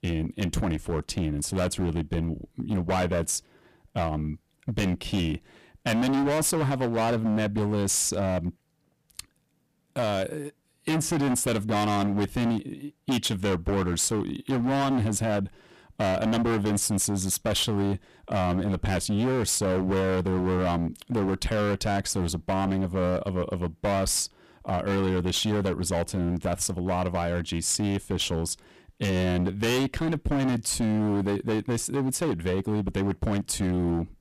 In, in 2014, and so that's really been you know why that's um, been key, and then you also have a lot of nebulous um, uh, incidents that have gone on within e- each of their borders. So Iran has had uh, a number of instances, especially um, in the past year or so, where there were, um, there were terror attacks. There was a bombing of a of a, of a bus uh, earlier this year that resulted in deaths of a lot of IRGC officials and they kind of pointed to they, they, they, they would say it vaguely but they would point to